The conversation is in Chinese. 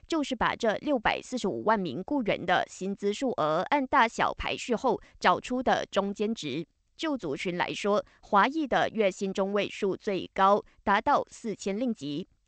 就是把这六百四十五万名雇员的薪资数额按大小排序后找出的中间值。就族群来说，华裔的月薪中位数最高，达到四千令吉